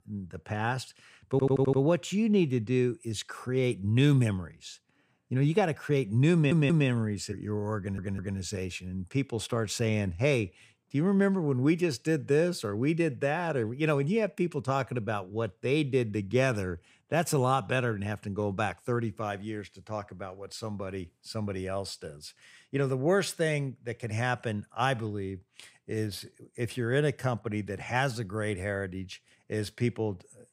in the past but what you need to do is create new memories you know you got to create new memories at your organization and people start saying hey do you remember when we just did this or we did that or you know when you have people talking about what they did together that's a lot better than having to go back 35 years to talk about what somebody somebody else does you know the worst thing that can happen i believe is if you're in a company that has a great heritage is people